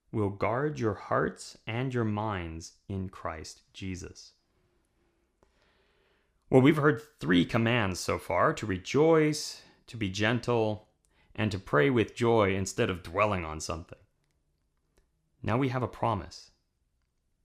Will guard your hearts and your minds in Christ Jesus. Well, we've heard three commands so far to rejoice, to be gentle, and to pray with joy instead of dwelling on something. Now we have a promise